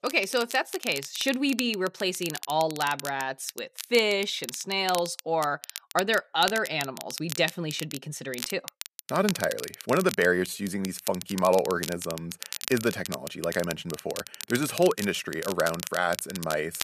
OK, so if that's the case, should we be replacing all lab rats with fish and snails, or are there other animals we definitely should be considering too? not entirely. One of the barriers to using these funky model organisms is the technology, like I mentioned before. There's this whole industry around rats and mice